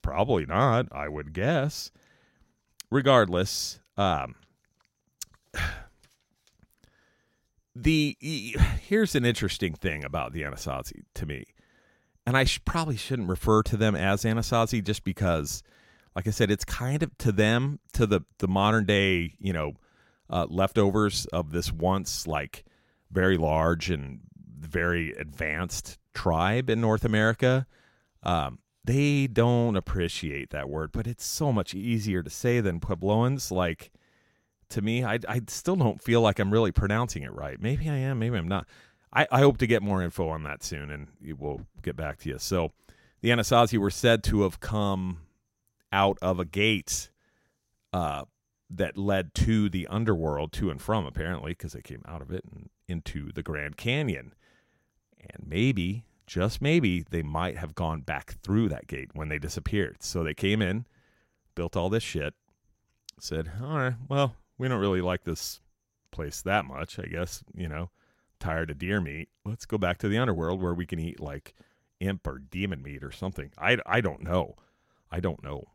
Probably not. I would guess. Regardless. Um, The here's an interesting thing about the Anasazi to me, and I sh- probably shouldn't refer to them as Anasazi just because, like I said, it's kind of to them to the the modern day you know uh, leftovers of this once like very large and very advanced tribe in North America. Um, they don't appreciate that word, but it's so much easier to say than Puebloans like. To me, I, I still don't feel like I'm really pronouncing it right. Maybe I am, maybe I'm not. I, I hope to get more info on that soon and we'll get back to you. So, the Anasazi were said to have come out of a gate uh, that led to the underworld, to and from, apparently, because they came out of it and into the Grand Canyon. And maybe, just maybe, they might have gone back through that gate when they disappeared. So, they came in, built all this shit, said, All right, well we don't really like this place that much i guess you know tired of deer meat let's go back to the underworld where we can eat like imp or demon meat or something i, I don't know i don't know